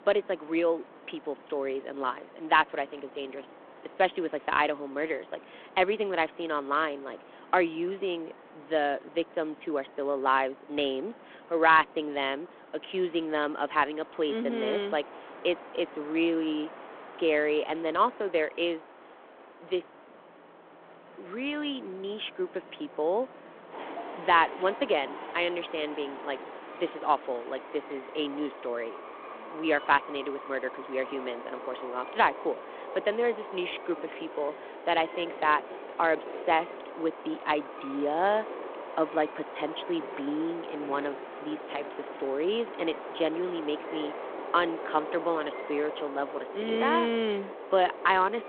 but it's like real people stories and lives. And that's what I think is dangerous. Especially with like the Idaho murders. Like everything that I've seen online, like are using the victims who are still alive's names, harassing them, accusing them of having a place mm-hmm. in this. Like it's it's really scary. And then also there is this really niche group of people that once again, I understand being like this is awful, like this is a news story. We are fascinated with murder because we are humans, and unfortunately, we have to die. Cool, but then there is this niche group of people that I think that are obsessed with the idea of like potentially being in one of these types of stories, and it genuinely makes me uncomfortable on a spiritual level to say mm. that. But I